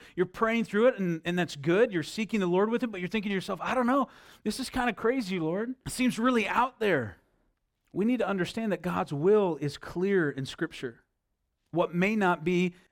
you're praying through it and and that's good, you're seeking the Lord with it, but you're thinking to yourself, I don't know, this is kind of crazy, Lord. It seems really out there. We need to understand that God's will is clear in scripture. What may not be